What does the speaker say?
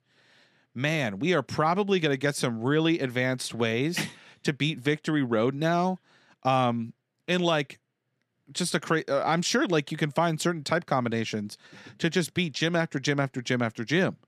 Man, we are probably going to get some really advanced ways to beat Victory Road now, in um, like. Just a uh, I'm sure, like you can find certain type combinations to just beat gym after gym after gym after gym.